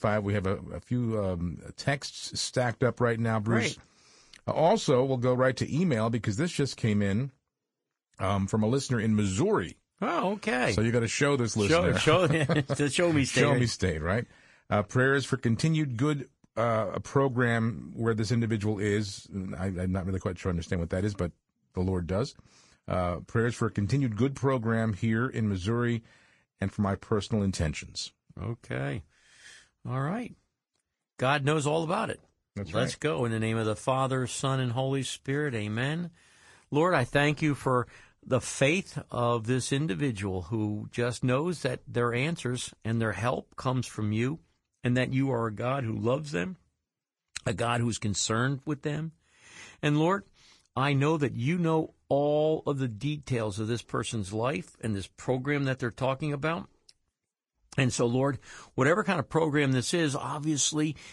We have a, a few um, texts stacked up right now, Bruce. Right. Also, we'll go right to email because this just came in um, from a listener in Missouri. Oh, okay. So you got to show this listener. Show me show, state. show me state, right? Uh, prayers for continued good. Uh, a program where this individual is and I, i'm not really quite sure i understand what that is but the lord does uh, prayers for a continued good program here in missouri and for my personal intentions okay all right god knows all about it That's let's right. go in the name of the father son and holy spirit amen lord i thank you for the faith of this individual who just knows that their answers and their help comes from you and that you are a God who loves them, a God who's concerned with them. And Lord, I know that you know all of the details of this person's life and this program that they're talking about. And so, Lord, whatever kind of program this is, obviously